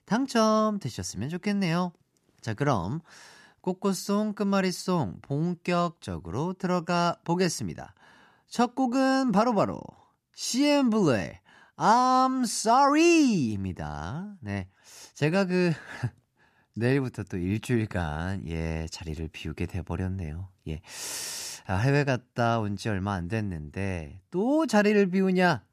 당첨되셨으면 좋겠네요. 자 그럼 꽃꽃송 끝말잇송 본격적으로 들어가 보겠습니다. 첫 곡은 바로바로 시 m 블레 I'm sorry입니다. 네. 제가 그 내일부터 또 일주일간 예, 자리를 비우게 돼 버렸네요. 예. 아, 해외 갔다 온지 얼마 안 됐는데 또 자리를 비우냐.